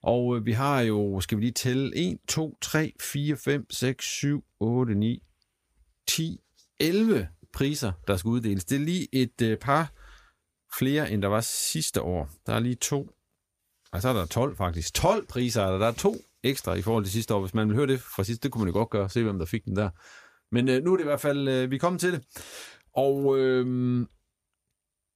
Og øh, vi har jo, skal vi lige tælle, 1, 2, 3, 4, 5, 6, 7, 8, 9, 10, 11 priser, der skal uddeles. Det er lige et uh, par flere, end der var sidste år. Der er lige to. Altså der er der 12 faktisk. 12 priser! Der er to ekstra i forhold til sidste år, hvis man vil høre det fra sidste, Det kunne man jo godt gøre. Se, hvem der fik den der. Men uh, nu er det i hvert fald, uh, vi er kommet til det. Og